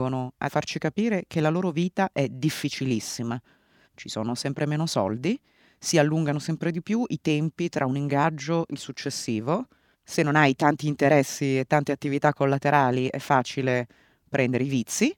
a farci capire che la loro vita è difficilissima. Ci sono sempre meno soldi, si allungano sempre di più i tempi tra un ingaggio e il successivo. Se non hai tanti interessi e tante attività collaterali è facile prendere i vizi,